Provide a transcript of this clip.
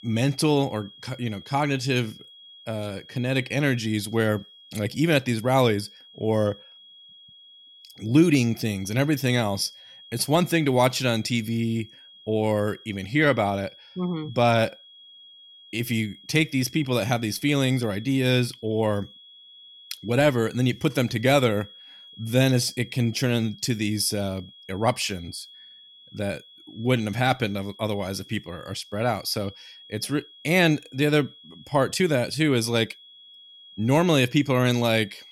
mental or co- you know cognitive uh, kinetic energies where, like, even at these rallies or looting things and everything else, it's one thing to watch it on TV or even hear about it. Mm-hmm. But if you take these people that have these feelings or ideas or whatever, and then you put them together, then it's, it can turn into these uh, eruptions that wouldn't have happened otherwise if people are spread out. So it's re- and the other part to that too is like normally if people are in like